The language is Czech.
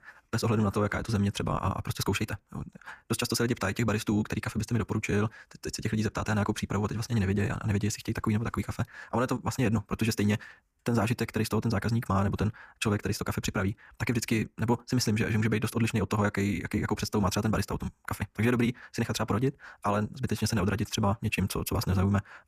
bez ohledu na to, jaká je to země třeba a, a prostě zkoušejte. Dost často se lidi ptají těch baristů, který kafe byste mi doporučil. teď, teď se těch lidí zeptáte na nějakou přípravu a teď vlastně ani nevědějí a, a nevědějí, jestli chtějí takový nebo takový kafe. A ono je to vlastně jedno, protože stejně ten zážitek, který z toho ten zákazník má, nebo ten člověk, který z to kafe připraví, tak je vždycky, nebo si myslím, že, že může být dost odlišný od toho, jaký, jaký, jakou představu má třeba ten barista o tom kafe. Takže je dobrý si nechat třeba poradit ale zbytečně se neodradit třeba něčím, co, co vás nezajíme.